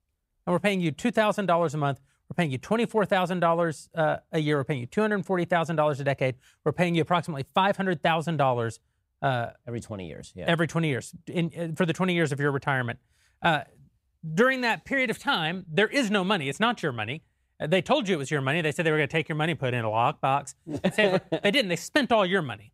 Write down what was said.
and we're paying you two thousand dollars a month, we're paying you twenty-four thousand uh, dollars a year. We're paying you two hundred forty thousand dollars a decade. We're paying you approximately five hundred thousand dollars. Uh, every twenty years, yeah. every twenty years, in, in, for the twenty years of your retirement, uh, during that period of time, there is no money. It's not your money. Uh, they told you it was your money. They said they were going to take your money, put it in a lockbox. they, they didn't. They spent all your money.